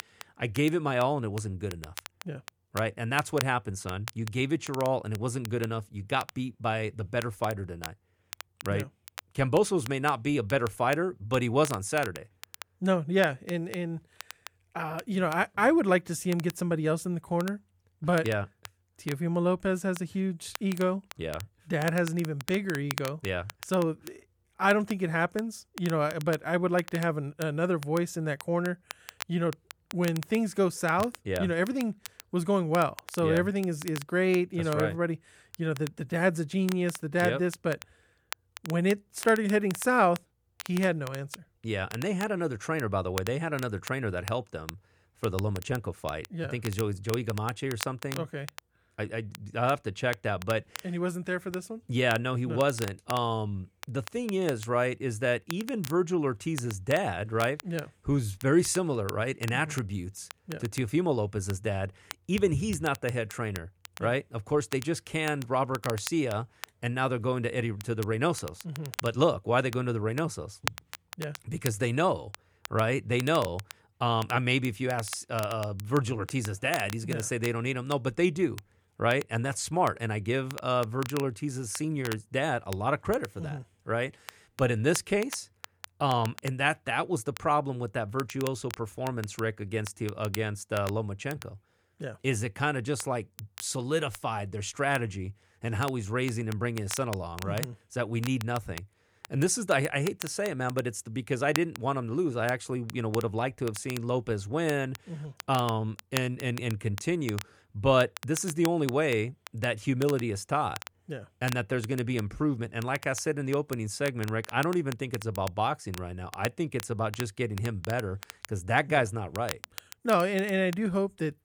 "I gave it my all and it wasn't good enough." Yeah, right. And that's what happened, son. You gave it your all and it wasn't good enough. You got beat by the better fighter tonight, right? Yeah. Cambosos may not be a better fighter, but he was on Saturday. No, yeah, and in, in, uh, you know, I, I would like to see him get somebody else in the corner, but yeah, Tiofio Lopez has a huge ego. Yeah dad has an even bigger ego yeah so i don't think it happens you know but i would like to have an, another voice in that corner you know when things go south yeah. you know everything was going well so yeah. everything is, is great you That's know right. everybody you know the, the dad's a genius the dad yep. this but when it started heading south he had no answer yeah and they had another trainer by the way they had another trainer that helped them for the lomachenko fight yep. i think it's joey gamache or something okay I, I, I'll have to check that. but And he wasn't there for this one? Yeah, no, he no. wasn't. Um, the thing is, right, is that even Virgil Ortiz's dad, right, yeah. who's very similar, right, in attributes yeah. to Teofimo Lopez's dad, even he's not the head trainer, right? Yeah. Of course, they just canned Robert Garcia and now they're going to Eddie, to the Reynosos. Mm-hmm. But look, why are they going to the Reynosos? Yeah. Because they know, right? They know. Um, and maybe if you ask uh, uh, Virgil Ortiz's dad, he's going to yeah. say they don't need him. No, but they do. Right, and that's smart, and I give uh, Virgil Ortiz's senior dad a lot of credit for that. Mm-hmm. Right, but in this case, um, and that—that that was the problem with that virtuoso performance, Rick, against against uh, Lomachenko. Yeah, is it kind of just like solidified their strategy and how he's raising and bringing his son along? Right, mm-hmm. Is that we need nothing. And this is, the, I hate to say it, man, but it's the, because I didn't want him to lose. I actually, you know, would have liked to have seen Lopez win mm-hmm. um, and, and and continue. But this is the only way that humility is taught yeah. and that there's going to be improvement. And like I said in the opening segment, Rick, I don't even think it's about boxing right now. I think it's about just getting him better because that guy's not right. No, and, and I do hope that